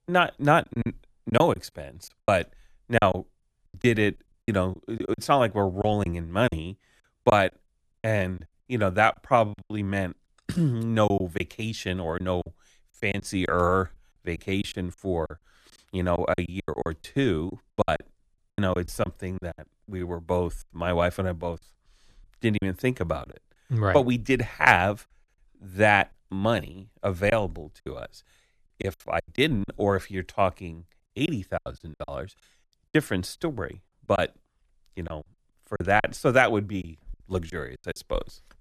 Not, not n- no expense, but now, did it, you know, it's not like we're rolling in money, but, and, you know, that probably meant. No vacation or no fancier vacation for, you know, a year or two. But, you know, it's something that we were both, my wife and I both didn't even think about it. Right. But we did have that money available to us. If I didn't, or if you're talking $80,000, different story. But, you know, for that, so that would be. Luxurious, I suppose.